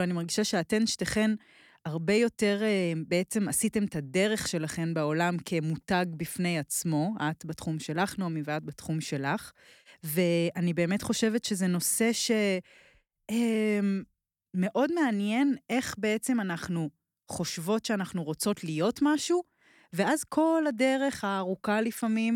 אני מרגישה שאתן שתיכן... הרבה יותר בעצם עשיתם את הדרך שלכן בעולם כמותג בפני עצמו, את בתחום שלך, נועמי ואת בתחום שלך, ואני באמת חושבת שזה נושא שמאוד מעניין איך בעצם אנחנו חושבות שאנחנו רוצות להיות משהו, ואז כל הדרך הארוכה